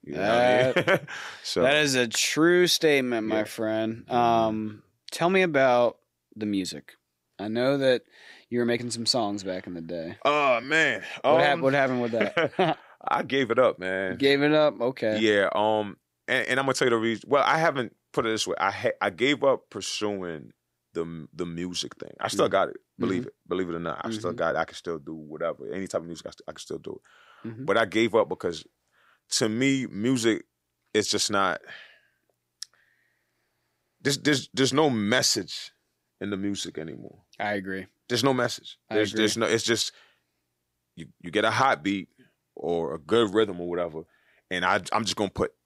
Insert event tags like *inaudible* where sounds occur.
know that, I mean? *laughs* so That is a true statement, my yep. friend. Um Tell me about the music. I know that you were making some songs back in the day. Oh man, what, um, hap- what happened with that? *laughs* I gave it up, man. You gave it up. Okay. Yeah. Um. And, and I'm gonna tell you the reason. Well, I haven't put it this way. I ha- I gave up pursuing the the music thing. I still mm-hmm. got it. Believe mm-hmm. it. Believe it or not, I mm-hmm. still got it. I can still do whatever any type of music. I I can still do it. Mm-hmm. But I gave up because, to me, music is just not. There's, there's, there's no message in the music anymore I agree there's no message I there's, agree. there''s no it's just you, you get a hot beat or a good rhythm or whatever and i I'm just gonna put